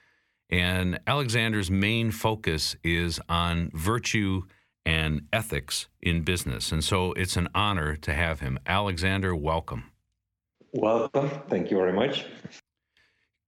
And Alexander's main focus is on virtue and ethics in business. And so it's an honor to have him. Alexander, welcome. Welcome. Thank you very much.